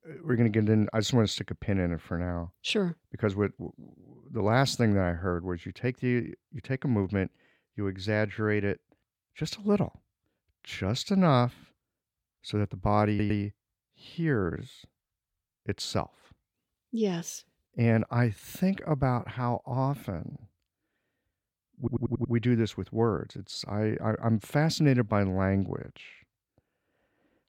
we're gonna get in i just want to stick a pin in it for now sure because what w- w- the last thing that i heard was you take the you take a movement you exaggerate it just a little just enough so that the body hears itself yes and i think about how often we do this with words it's i, I i'm fascinated by language